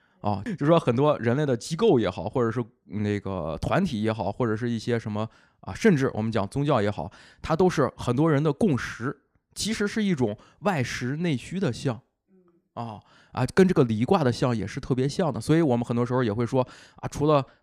啊，就是、说很多人类的机构也好，或者是那个团体也好，或者是一些什么啊，甚至我们讲宗教也好，它都是很多人的共识，其实是一种外实内虚的相。啊、哦、啊，跟这个离卦的像也是特别像的，所以我们很多时候也会说啊，除了